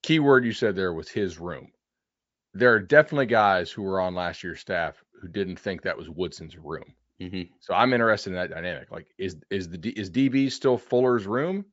Keyword you said there was his room. There are definitely guys who were on last year's staff who didn't think that was Woodson's room. Mm -hmm. So I'm interested in that dynamic. Like, is is the is DB still Fuller's room,